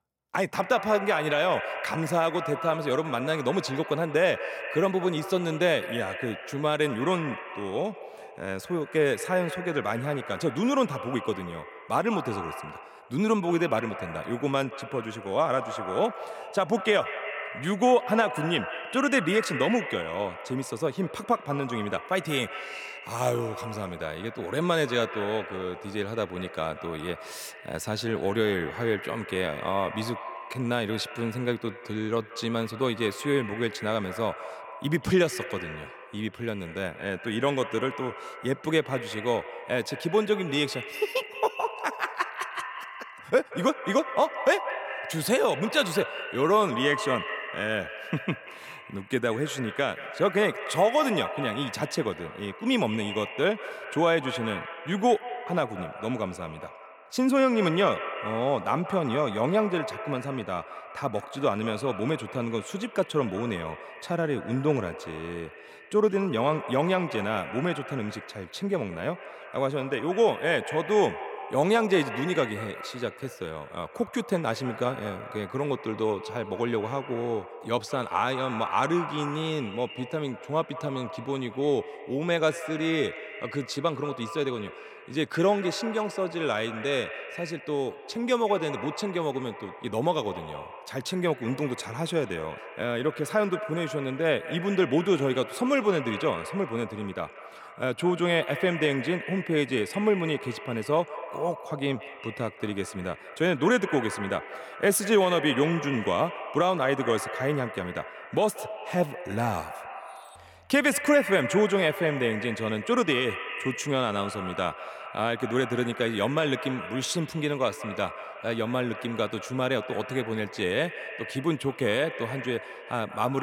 아니, 답답한 게 아니라요. 감사하고 대타하면서 여러분 만나는 게 너무 즐겁곤 한데 그런 부분이 있었는데, 야, 그 주말엔 이런 또 소개, 사연 소개를 많이 하니까 제가 눈으로는 다 보고 있거든요. 말을 못해서 그렇습니다. 눈으로는 보게 돼 말을 못한다. 요것만 짚어주시고 알아주시고. 자, 볼게요. 유고 하나 군님쪼르데 리액션 너무 웃겨요 재밌어서 힘 팍팍 받는 중입니다 파이팅 아유 감사합니다 이게 또 오랜만에 제가 또그 디제이를 하다 보니까 또 이게 사실 월요일 화요일 좀 이렇게 어, 미숙했나 이러고 싶은 생각이 또 들었지만서도 이제 수요일 목요일 지나가면서 입이 풀렸었거든요 입이 풀렸는데 예, 또 이런 것들을 또 예쁘게 봐주시고 예, 제 기본적인 리액션 에? 이거 이거 어? 에? 주세요 문자 주세요 이런 리액션 예, 높게다고 해주시니까 저 그냥 저거든요, 그냥 이 자체거든. 이 꾸밈 없는 이것들 좋아해주시는 유고 하나구님 너무 감사합니다. 신소영님은요, 어, 남편이요 영양제를 자꾸만 삽니다. 다 먹지도 않으면서 몸에 좋다는 건 수집가처럼 모으네요. 차라리 운동을 하지. 쪼르디는 영양 영양제나 몸에 좋다는 음식 잘 챙겨 먹나요?라고 하셨는데 요거, 예, 저도. 영양제 이제 눈이 가기 시작했어요. 코큐텐 아십니까? 예, 그런 것들도 잘 먹으려고 하고, 엽산, 아연, 뭐, 아르기닌, 뭐, 비타민, 종합 비타민 기본이고, 오메가3, 그 지방 그런 것도 있어야 되거든요. 이제 그런 게 신경 써질 나이인데 사실 또 챙겨 먹어야 되는데 못 챙겨 먹으면 또 넘어가거든요. 잘 챙겨 먹고 운동도 잘 하셔야 돼요. 이렇게 사연도 보내주셨는데, 이분들 모두 저희가 선물 보내드리죠. 선물 보내드립니다. 조종의 FM대행진 홈페이지 선물 문의 게시판에서 꼭 확인 부탁드리겠습니다. 저희는 노래 듣고 오겠습니다. SG 워너비 용준과 브라운 아이드 걸스 가인이 함께 합니다. Must have love. 케비스 쿨 FM, 조종 FM 대행진, 저는 쪼르디. 조충현 아나운서입니다. 아, 이렇게 노래 들으니까 이제 연말 느낌 물씬 풍기는 것 같습니다. 아, 연말 느낌과 또 주말에 또 어떻게 보낼지 또 기분 좋게 또한 주에 한,